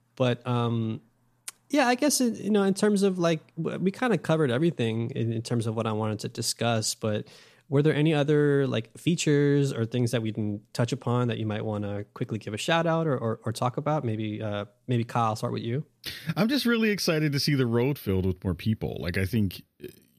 but um. Yeah, I guess you know, in terms of like, we kind of covered everything in terms of what I wanted to discuss. But were there any other like features or things that we can touch upon that you might want to quickly give a shout out or or, or talk about? Maybe uh, maybe Kyle, I'll start with you. I'm just really excited to see the road filled with more people. Like, I think